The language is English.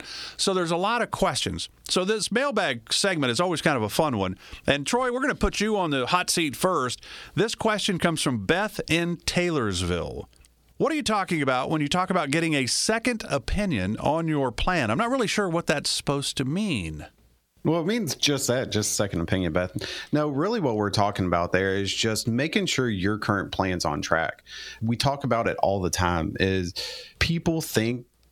So there's a lot of questions. So this mailbag segment is always kind of a fun one. And Troy, we're going to put you on the hot seat first. This question comes from Beth in Taylorsville. What are you talking about when you talk about getting a second opinion on your plan? I'm not really sure what that's supposed to mean. Well, it means just that, just second opinion, Beth. No, really what we're talking about there is just making sure your current plan's on track we talk about it all the time is people think